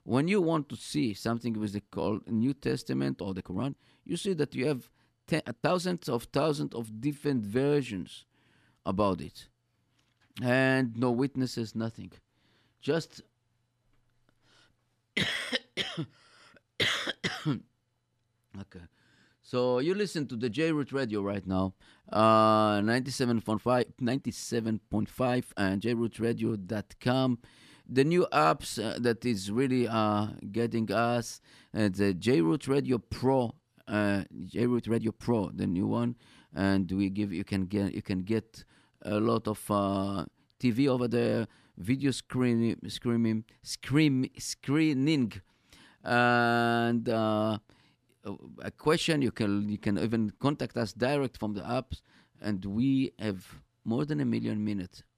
when you want to see something with the New Testament or the Quran, you see that you have te- thousands of thousands of different versions about it, and no witnesses, nothing just. okay so you listen to the j-root radio right now uh, 97.5 97.5 and j-root the new apps uh, that is really uh, getting us uh, the j-root radio pro uh, j-root radio pro the new one and we give you can get you can get a lot of uh, tv over there video screaming screaming screaming and uh, a question you can you can even contact us direct from the apps and we have more than a million minutes